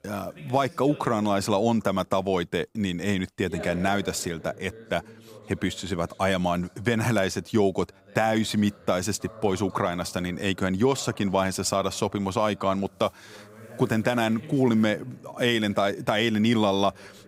Vaikka ukrainalaisilla on tämä tavoite, niin ei nyt tietenkään – näytä siltä, että he pystyisivät ajamaan venäläiset joukot täysimittaisesti pois Ukrainasta, niin eiköhän – jossakin vaiheessa saada sopimus aikaan. Mutta kuten tänään kuulimme eilen tai, tai eilen illalla –